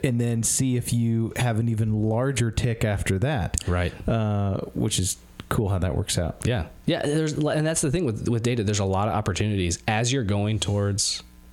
and then see if you have an even larger tick after that. Right. Uh, which is cool how that works out. Yeah. Yeah. There's and that's the thing with with data. There's a lot of opportunities as you're going towards.